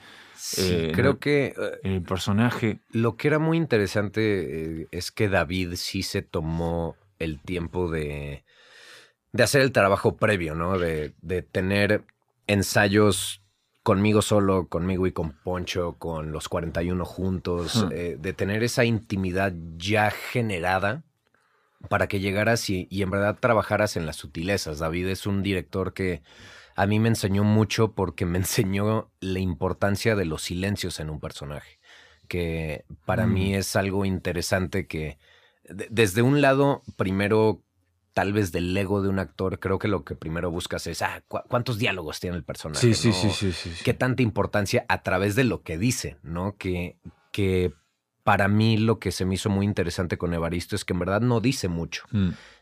eh, creo en, que. En el personaje. Lo que era muy interesante es que David sí se tomó el tiempo de. de hacer el trabajo previo, ¿no? De, de tener. Ensayos conmigo solo, conmigo y con Poncho, con los 41 juntos, uh-huh. eh, de tener esa intimidad ya generada para que llegaras y, y en verdad trabajaras en las sutilezas. David es un director que a mí me enseñó mucho porque me enseñó la importancia de los silencios en un personaje, que para uh-huh. mí es algo interesante que de, desde un lado, primero... Tal vez del ego de un actor, creo que lo que primero buscas es, ah, cu- ¿cuántos diálogos tiene el personaje? Sí, ¿no? sí, sí, sí, sí, sí. Qué tanta importancia a través de lo que dice, ¿no? Que, que para mí lo que se me hizo muy interesante con Evaristo es que en verdad no dice mucho. Mm.